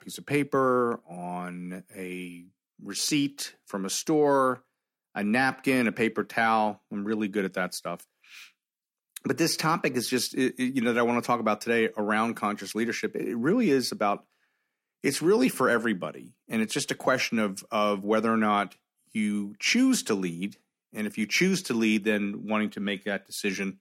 of paper, on a receipt from a store, a napkin, a paper towel. I'm really good at that stuff. But this topic is just you know that I want to talk about today around conscious leadership. It really is about it's really for everybody and it's just a question of, of whether or not you choose to lead and if you choose to lead then wanting to make that decision